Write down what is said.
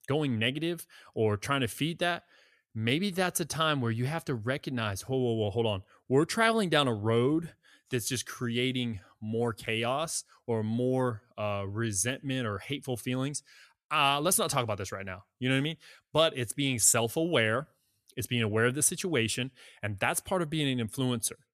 going negative or trying to feed that, maybe that's a time where you have to recognize, whoa, whoa, whoa, hold on. We're traveling down a road that's just creating. More chaos or more uh, resentment or hateful feelings. Uh, let's not talk about this right now. You know what I mean? But it's being self aware. It's being aware of the situation. And that's part of being an influencer.